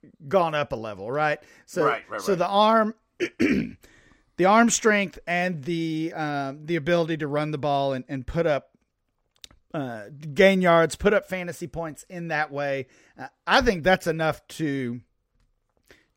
gone up a level right so, right, right, right. so the arm the arm strength and the um, the ability to run the ball and, and put up uh, gain yards put up fantasy points in that way uh, i think that's enough to